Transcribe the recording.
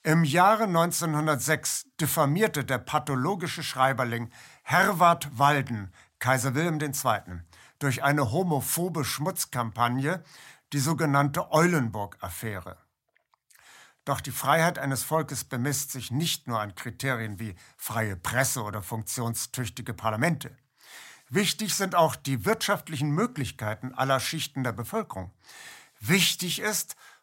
Im Jahre 1906 diffamierte der pathologische Schreiberling Herwart Walden, Kaiser Wilhelm II., durch eine homophobe Schmutzkampagne die sogenannte Eulenburg-Affäre. Doch die Freiheit eines Volkes bemisst sich nicht nur an Kriterien wie freie Presse oder funktionstüchtige Parlamente. Wichtig sind auch die wirtschaftlichen Möglichkeiten aller Schichten der Bevölkerung. Wichtig ist,